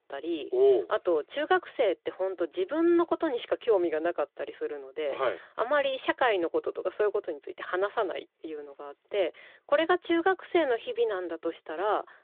たりあと中学生って本当自分のことにしか興味がなかったりするので、はい、あまり社会のこととかそういうことについて話さないっていうのがあってこれが中学生の日々なんだとしたら